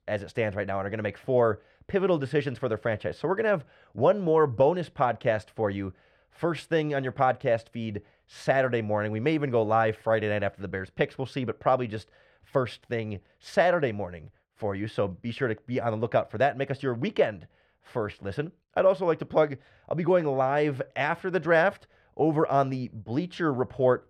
as it stands right now and are going to make four pivotal decisions for their franchise. So we're going to have one more bonus podcast for you first thing on your podcast feed saturday morning we may even go live friday night after the bears picks we'll see but probably just first thing saturday morning for you so be sure to be on the lookout for that make us your weekend first listen i'd also like to plug i'll be going live after the draft over on the bleacher report